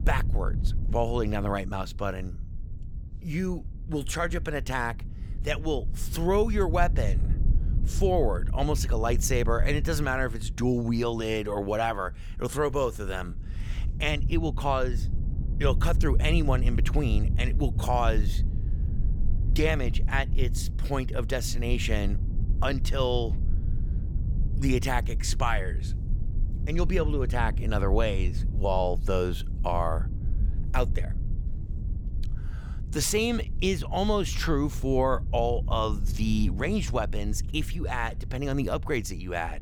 backwards while holding down the right mouse button, you will charge up an attack that will throw your weapon. Forward almost like a lightsaber, and it doesn't matter if it's dual wielded or whatever, it'll throw both of them and it will cause it'll cut through anyone in between and it will cause damage at its point of destination until the attack expires. And you'll be able to attack in other ways while those are out there the same is almost true for all of the ranged weapons if you add depending on the upgrades that you add